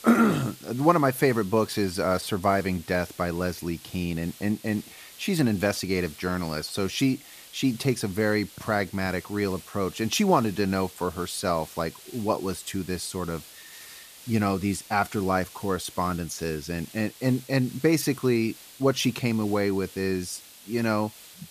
one of my favorite books is uh, "Surviving Death" by Leslie Keen, and and and she's an investigative journalist, so she she takes a very pragmatic, real approach, and she wanted to know for herself like what was to this sort of you know these afterlife correspondences and, and and and basically what she came away with is you know